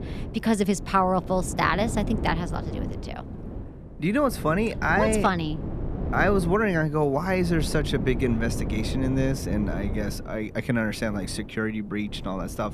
because of his powerful status. I think that has a lot to do with it too. Do you know what's funny? What's funny i was wondering i go why is there such a big investigation in this and i guess I, I can understand like security breach and all that stuff